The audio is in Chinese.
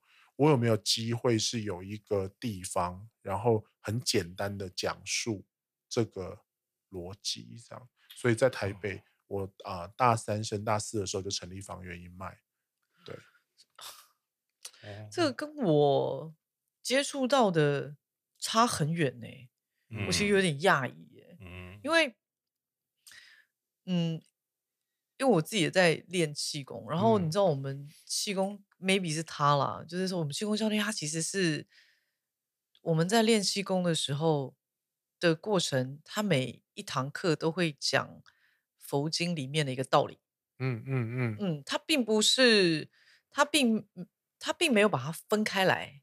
，我有没有机会是有一个地方，然后很简单的讲述这个逻辑这样？所以在台北，哦、我啊、呃、大三升大四的时候就成立房源一卖，对、哦，这个跟我接触到的。差很远呢、欸嗯，我其实有点讶异耶，因为，嗯，因为我自己也在练气功，然后你知道我们气功、嗯、maybe 是他啦，就是说我们气功教练他其实是我们在练气功的时候的过程，他每一堂课都会讲佛经里面的一个道理，嗯嗯嗯嗯，他并不是他并他并没有把它分开来